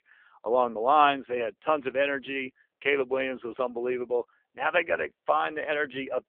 along the lines they had tons of energy Caleb Williams was unbelievable now they got to find the energy a